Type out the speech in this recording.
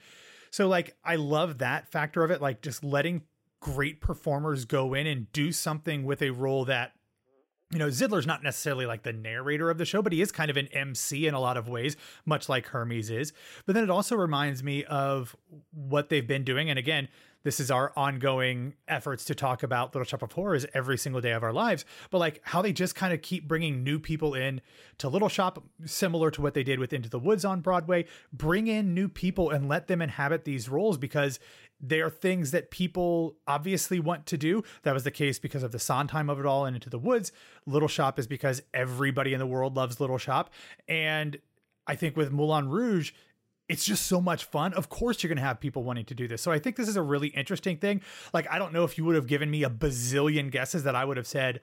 so like i love that factor of it like just letting great performers go in and do something with a role that you know Zidler's not necessarily like the narrator of the show but he is kind of an mc in a lot of ways much like Hermes is but then it also reminds me of what they've been doing and again this is our ongoing efforts to talk about little shop of horrors every single day of our lives but like how they just kind of keep bringing new people in to little shop similar to what they did with into the woods on broadway bring in new people and let them inhabit these roles because they're things that people obviously want to do that was the case because of the son time of it all and into the woods little shop is because everybody in the world loves little shop and i think with moulin rouge it's just so much fun. Of course, you're going to have people wanting to do this. So, I think this is a really interesting thing. Like, I don't know if you would have given me a bazillion guesses that I would have said,